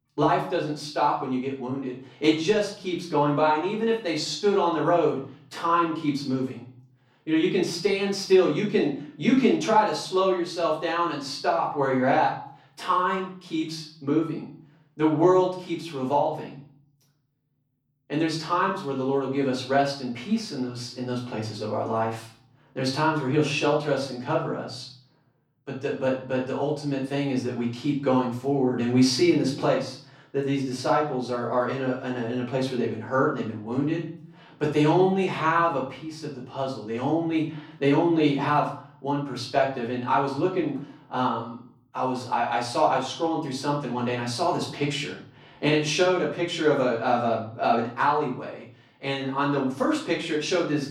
Life doesn't stop when you get wounded. It just keeps going by and even if they stood on the road, time keeps moving. You know, you can stand still. You can you can try to slow yourself down and stop where you're at. Time keeps moving. The world keeps revolving. And there's times where the Lord'll give us rest and peace in those in those places of our life. There's times where he'll shelter us and cover us. But the, but, but the ultimate thing is that we keep going forward and we see in this place that these disciples are, are in, a, in, a, in a place where they've been hurt and they've been wounded but they only have a piece of the puzzle they only, they only have one perspective and i was looking um, i was I, I saw i was scrolling through something one day and i saw this picture and it showed a picture of a of a of an alleyway and on the first picture it showed this